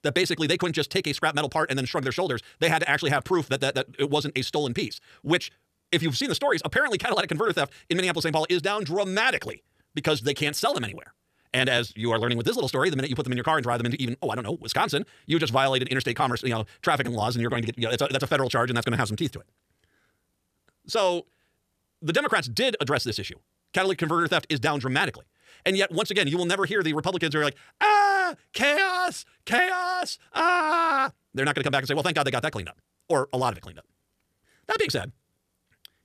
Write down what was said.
that basically they couldn't just take a scrap metal part and then shrug their shoulders. They had to actually have proof that that, that it wasn't a stolen piece, which if you've seen the stories, apparently catalytic converter theft in Minneapolis, St. Paul is down dramatically because they can't sell them anywhere. And as you are learning with this little story, the minute you put them in your car and drive them into even, oh, I don't know, Wisconsin, you just violated interstate commerce, you know, trafficking laws, and you're going to get, you know, it's a, that's a federal charge, and that's going to have some teeth to it. So the Democrats did address this issue. Catalytic converter theft is down dramatically. And yet, once again, you will never hear the Republicans who are like, ah, chaos. Chaos! Ah! They're not going to come back and say, well, thank God they got that cleaned up or a lot of it cleaned up. That being said,